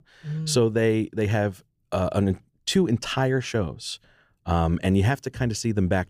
so they they have uh, an, two entire shows, um, and you have to kind of see them back